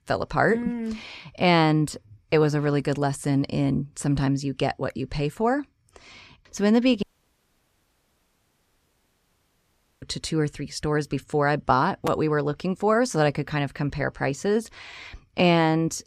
fell apart mm. and it was a really good lesson in sometimes you get what you pay for so in the beginning to two or three stores before I bought what we were looking for so that I could kind of compare prices and